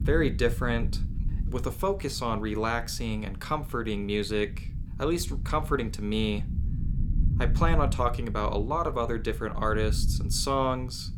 very different, with a focus on relaxing and comforting music, at least comforting to me. I plan on talking about a lot of other different artists and songs